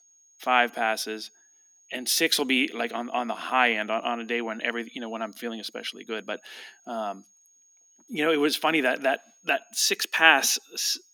five passes and 6 will be like on on the high end on, on a day when every you know when i'm feeling especially good but um you know it was funny that that that 6 pass